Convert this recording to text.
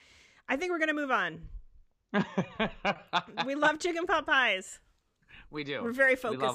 I think we're going to move on. we love chicken pot pies. We do. We're very